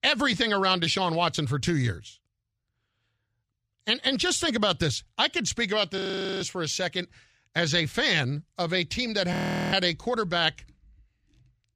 everything around Deshaun Watson for two years. And and just think about this: I could speak about this for a second as a fan of a team that had a quarterback